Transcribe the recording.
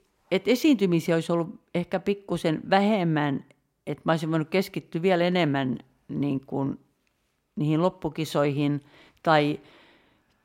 et esiintymisiä olisi ollut ehkä pikkusen vähemmän, että mä olisin voinut keskittyä vielä enemmän niin kuin, niihin loppukisoihin. Tai,